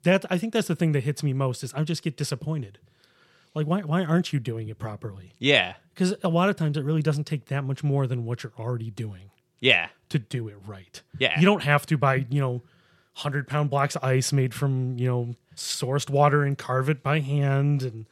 that, I think that's the thing that hits me most is I just get disappointed like why, why aren't you doing it properly?: Yeah, because a lot of times it really doesn't take that much more than what you're already doing, yeah, to do it right. yeah you don't have to buy you know 100 pound blocks of ice made from you know sourced water and carve it by hand, and